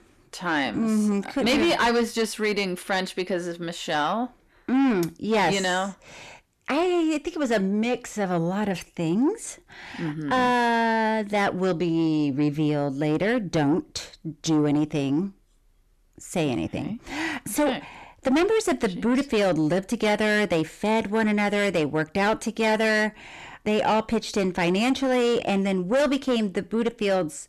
times. Mm-hmm. Maybe have. I was just reading French because of Michelle. Mm, yes. You know? I think it was a mix of a lot of things mm-hmm. uh, that will be revealed later. Don't do anything, say anything. Okay. So, okay. the members of the Buddha lived together, they fed one another, they worked out together, they all pitched in financially, and then Will became the Buddha